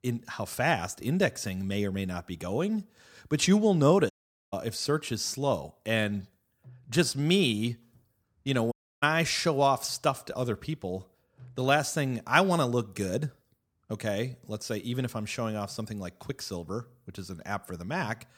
in how fast indexing may or may not be going, but you will notice uh, if search is slow, and just me, you know when, when I show off stuff to other people, the last thing I want to look good okay let's say even if i'm showing off something like quicksilver which is an app for the mac